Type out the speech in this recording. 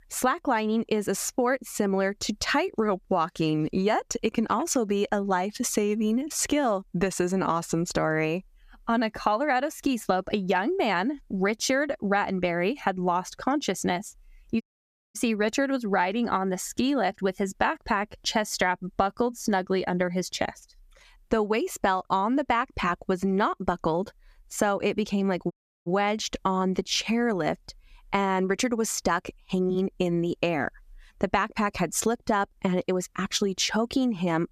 slacklining is a sport similar to tightrope walking yet it can also be a life-saving skill this is an awesome story on a colorado ski slope a young man richard rattenberry had lost consciousness. you see richard was riding on the ski lift with his backpack chest strap buckled snugly under his chest the waist belt on the backpack was not buckled so it became like wedged on the chair lift. And Richard was stuck hanging in the air. The backpack had slipped up, and it was actually choking him